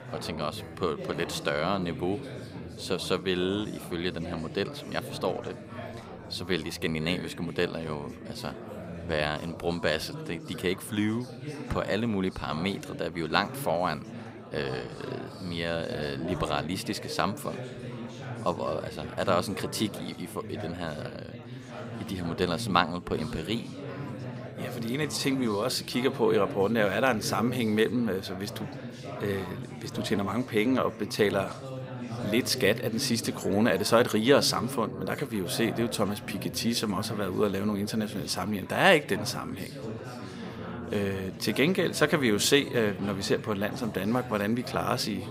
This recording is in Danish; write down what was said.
og tænker også på et på lidt større niveau, så, så vil ifølge den her model, som jeg forstår det, så vil de skandinaviske modeller jo altså være en altså, De, De kan ikke flyve på alle mulige parametre, der er vi jo langt foran øh, mere øh, liberalistiske samfund. Og, og altså, er der også en kritik i, i, i, den her, øh, i de her modellers mangel på empiri. Ja, fordi en af de ting, vi jo også kigger på i rapporten, er jo, er der en sammenhæng mellem, altså, hvis, du, øh, hvis du tjener mange penge og betaler lidt skat af den sidste krone, er det så et rigere samfund? Men der kan vi jo se, det er jo Thomas Piketty, som også har været ude og lave nogle internationale sammenligninger. Der er ikke den sammenhæng. Uh, til gengæld så kan vi jo se uh, når vi ser på et land som Danmark hvordan vi klarer os i,